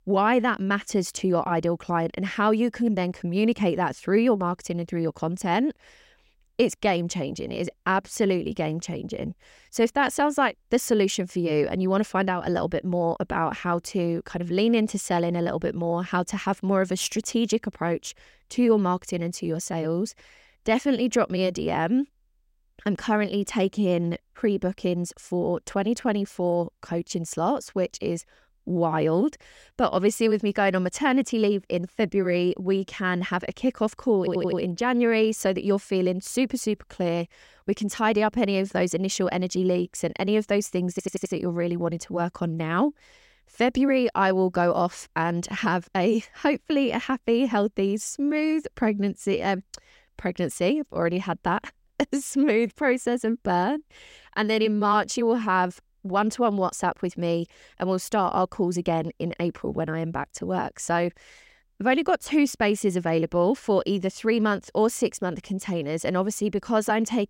why that matters to your ideal client and how you can then communicate that through your marketing and through your content, it's game changing. It is absolutely game changing. So, if that sounds like the solution for you and you want to find out a little bit more about how to kind of lean into selling a little bit more, how to have more of a strategic approach to your marketing and to your sales, definitely drop me a DM. I'm currently taking pre bookings for 2024 coaching slots, which is Wild, but obviously, with me going on maternity leave in February, we can have a kickoff call in January so that you're feeling super, super clear. We can tidy up any of those initial energy leaks and any of those things that you're really wanting to work on now. February, I will go off and have a hopefully a happy, healthy, smooth pregnancy. Um, pregnancy. I've already had that smooth process and birth, and then in March you will have. One to one WhatsApp with me, and we'll start our calls again in April when I am back to work. So I've only got two spaces available for either three month or six month containers. And obviously, because I'm